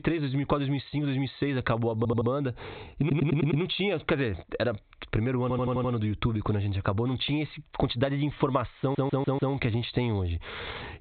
2004, 2005, 2006, acabou a banda. Não tinha, quer dizer, era o primeiro ano do YouTube quando a gente acabou, não tinha essa quantidade de informação que a gente tem hoje.